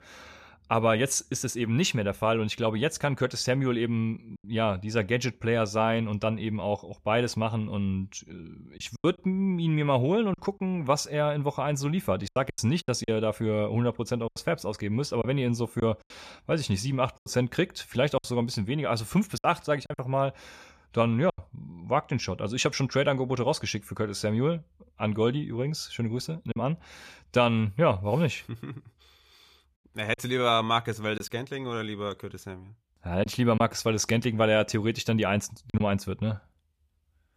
aber jetzt ist es eben nicht mehr der Fall und ich glaube jetzt kann Curtis Samuel eben ja dieser Gadget Player sein und dann eben auch auch beides machen und äh, ich würde ihn mir mal holen und gucken, was er in Woche 1 so liefert. Ich sag jetzt nicht, dass ihr dafür 100 eures Fabs ausgeben müsst, aber wenn ihr ihn so für weiß ich nicht 7 8 kriegt, vielleicht auch sogar ein bisschen weniger, also 5 bis 8, sage ich einfach mal, dann ja, wagt den Shot. Also ich habe schon Trade Angebote rausgeschickt für Curtis Samuel an Goldi übrigens, schöne Grüße, nimm an. Dann ja, warum nicht? Hättest ja, hätte lieber Marcus weldes gentling oder lieber Curtis Samuel? Ja, hätte ich lieber Marcus weldes Gantling, weil er theoretisch dann die, eins, die Nummer eins wird, ne?